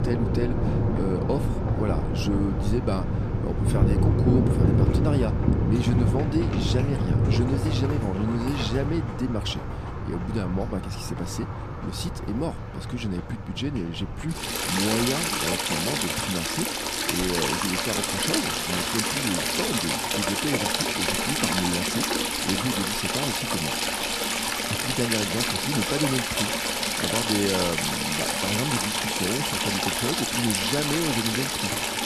telle ou telle euh, offre. Voilà, je disais ben on peut faire des concours, on peut faire des partenariats, mais je ne vendais jamais rien, je n'osais jamais vendre, je n'osais jamais démarcher. Et au bout d'un moment, ben, qu'est-ce qui s'est passé? le site est mort parce que je n'avais plus de budget, j'ai plus moyen euh, finalement de financer, et euh, je devais faire autre chose, je n'ai même plus le temps de développer les articles, et j'ai fini par me lasser, et au bout de 17 ans, le site est mort. Et puis dernier exemple aussi, ne pas donner le prix, avoir des. Euh, bah, par exemple, des discussions sur telle ou telle chose, et puis ne jamais oser donner le prix.